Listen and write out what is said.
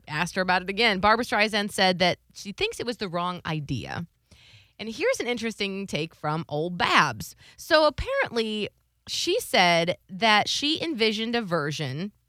asked her about it again. Barbara Streisand said that she thinks it was the wrong idea and here's an interesting take from old babs so apparently she said that she envisioned a version